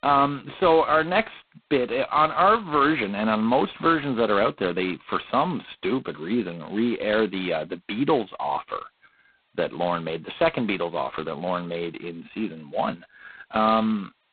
Um. So our next bit on our version, and on most versions that are out there, they for some stupid reason re-air the uh, the Beatles offer that Lauren made, the second Beatles offer that Lauren made in season one. Um,